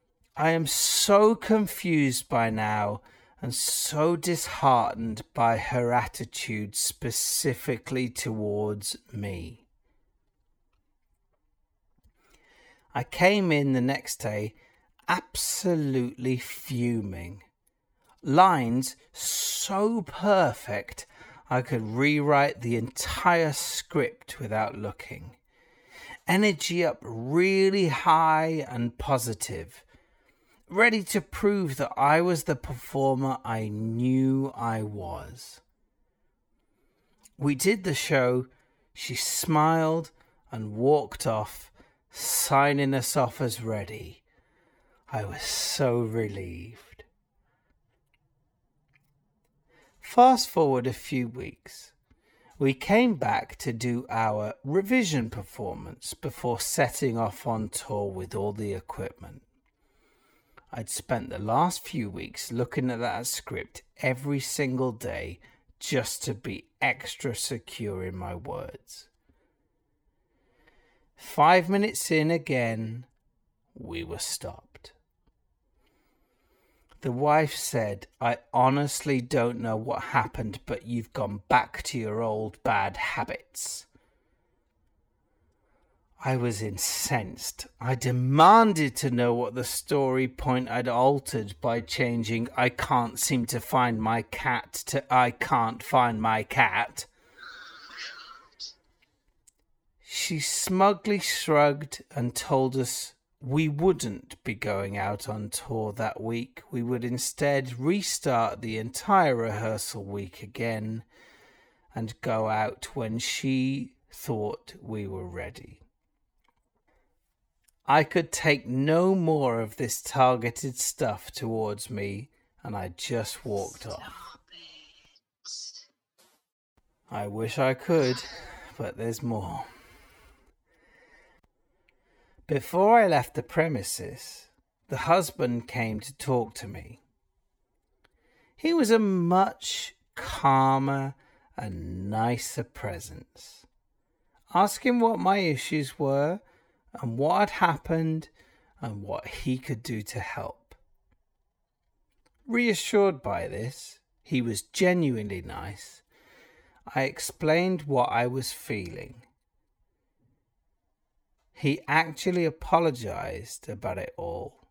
I am so confused by now and so disheartened by her attitude specifically towards me. I came in the next day absolutely fuming. Lines so perfect I could rewrite the entire script without looking. Energy up really high and positive, ready to prove that I was the performer I knew I was. We did the show, she smiled and walked off, signing us off as ready. I was so relieved. Fast forward a few weeks. We came back to do our revision performance before setting off on tour with all the equipment. I'd spent the last few weeks looking at that script every single day just to be extra secure in my words. Five minutes in again, we were stopped. The wife said, I honestly don't know what happened, but you've gone back to your old bad habits. I was incensed. I demanded to know what the story point I'd altered by changing I can't seem to find my cat to I can't find my cat. She smugly shrugged and told us we wouldn't be going out on tour that week. We would instead restart the entire rehearsal week again and go out when she thought we were ready. I could take no more of this targeted stuff towards me and I just walked off. I wish I could, but there's more. Before I left the premises, the husband came to talk to me. He was a much calmer and nicer presence. Ask him what my issues were and what had happened. And what he could do to help. Reassured by this, he was genuinely nice. I explained what I was feeling. He actually apologised about it all,